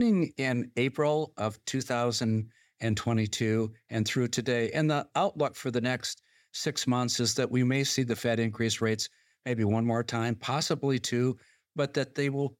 in April of 2022 and through today. And the outlook for the next six months is that we may see the Fed increase rates maybe one more time, possibly two, but that they will